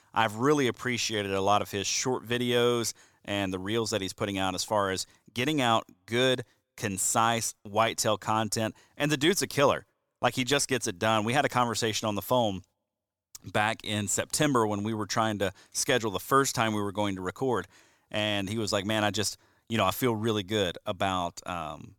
I've really appreciated a lot of his short videos and the reels that he's putting out as far as getting out good concise whitetail content and the dude's a killer like he just gets it done we had a conversation on the phone back in September when we were trying to schedule the first time we were going to record and he was like man i just you know i feel really good about um